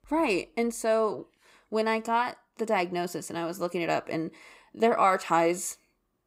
right and so when i got the diagnosis and i was looking it up and there are ties